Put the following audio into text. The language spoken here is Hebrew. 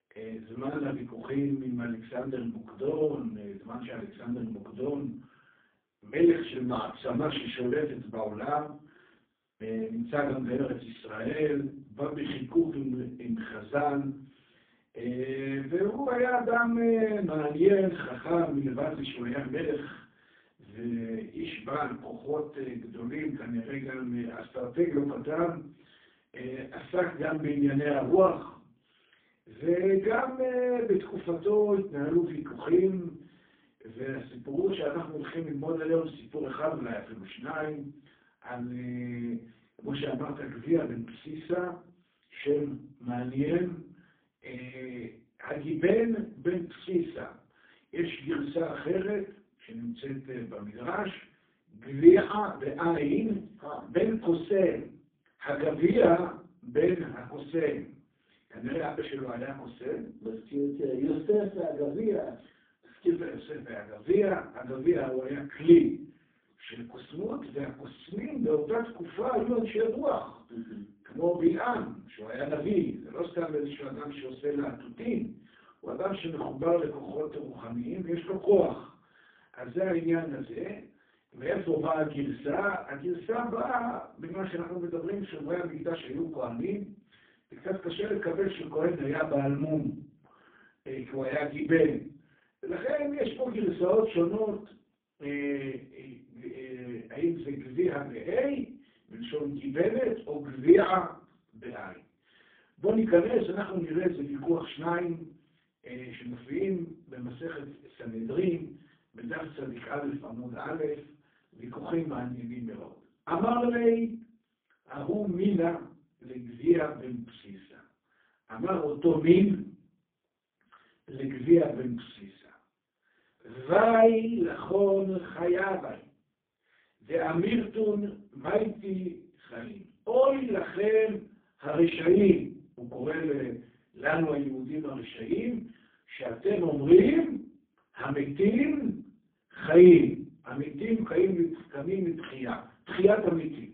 זמן הוויכוחים עם אלכסנדר מוקדון, זמן שאלכסנדר מוקדון, מלך של מעצמה ששולטת בעולם, נמצא גם בארץ ישראל, בא בחיכוך עם, עם חז"ל. והוא uh, היה אדם uh, מעניין, חכם, מלבד זה שהוא היה מלך ואיש בעל כוחות uh, גדולים, כנראה גם uh, אסטרטגלו קטן, uh, עסק גם בענייני הרוח, וגם uh, בתקופתו התנהלו ויכוחים, והסיפור הוא שאנחנו הולכים ללמוד היום, סיפור אחד, אולי אפילו שניים, על, uh, כמו שאמרת, גביע בן פסיסה, שם מעניין. הגיבן בן פסיסה. יש גרסה אחרת שנמצאת במדרש. גביעה בעין, בן קוסם. הגביע בן הקוסם. כנראה אבא שלו היה קוסם. מזכיר את יוסף והגביע. מזכיר את היוסף והגביע. הגביע הוא היה כלי. של קוסמות, והקוסמים באותה תקופה היו אנשי רוח, mm-hmm. כמו בלעם, שהוא היה נביא. זה לא סתם איזשהו אדם שעושה להטוטים, הוא אדם שמחובר לכוחות רוחניים ויש לו כוח. אז זה העניין הזה. מאיפה באה הגרסה? הגרסה באה בגלל שאנחנו מדברים, שומרי המקדש היו כהנים, וקצת קשה לקבל שכהן היה בעל מום, כי הוא היה גיבן. ולכן יש פה גרסאות שונות. האם זה גביעה בה, מלשון גיבנת, או גביעה בעין? בואו ניכנס, אנחנו נראה איזה ויכוח שניים שמופיעים במסכת סנהדרין, בדף צדיק א' עמוד א', ויכוחים מעניינים מאוד. אמר לי, ההוא מינה לגביע בן בסיסה. אמר אותו מין, לגביע בן בסיסה. וי לכון חייווי, דאמירתון מייתי חיין. אוי לכם הרשעים, הוא קורא לנו היהודים הרשעים, שאתם אומרים, המתים חיים. המתים קיים, קמים לתחייה, תחיית המתים.